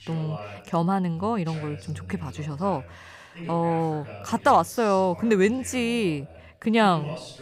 겸 하는 거, 이런 걸좀 좋게 봐주셔서, 어, 갔다 왔어요. 근데 왠지 그냥